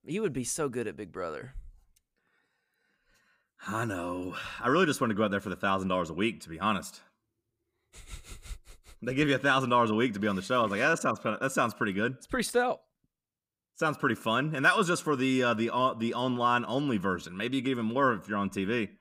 You would be so good at Big Brother. I know. I really just want to go out there for the thousand dollars a week. To be honest, they give you a thousand dollars a week to be on the show. I was like, yeah, that sounds that sounds pretty good. It's pretty stout. Sounds pretty fun. And that was just for the uh the uh, the online only version. Maybe you give even more if you're on TV.